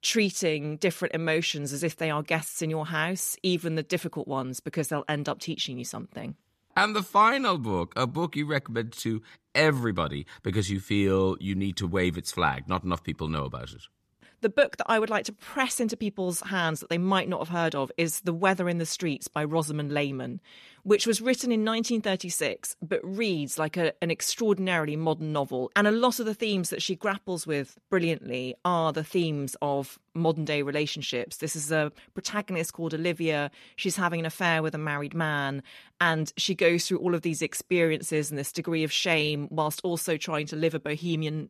treating different emotions as if they are guests in your house, even the difficult ones because they'll end up teaching you something. And the final book, a book you recommend to everybody because you feel you need to wave its flag. Not enough people know about it. The book that I would like to press into people's hands that they might not have heard of is The Weather in the Streets by Rosamund Lehman. Which was written in 1936, but reads like a, an extraordinarily modern novel. And a lot of the themes that she grapples with brilliantly are the themes of modern day relationships. This is a protagonist called Olivia. She's having an affair with a married man. And she goes through all of these experiences and this degree of shame whilst also trying to live a bohemian,